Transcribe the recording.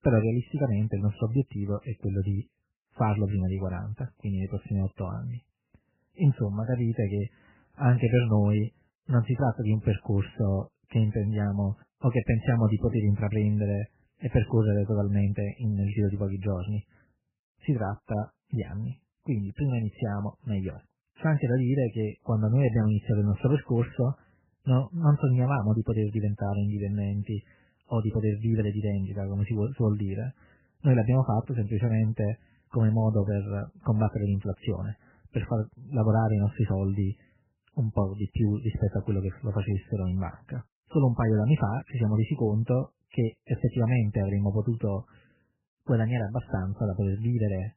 però realisticamente il nostro obiettivo è quello di farlo prima dei 40, quindi nei prossimi 8 anni. Insomma, capite che anche per noi... Non si tratta di un percorso che intendiamo o che pensiamo di poter intraprendere e percorrere totalmente in, nel giro di pochi giorni. Si tratta di anni. Quindi prima iniziamo, meglio è. C'è anche da dire che quando noi abbiamo iniziato il nostro percorso, no, non sognavamo di poter diventare indipendenti o di poter vivere di rendita, come si vuol, si vuol dire. Noi l'abbiamo fatto semplicemente come modo per combattere l'inflazione, per far lavorare i nostri soldi. Un po' di più rispetto a quello che lo facessero in banca. Solo un paio d'anni fa ci siamo resi conto che effettivamente avremmo potuto guadagnare abbastanza da poter vivere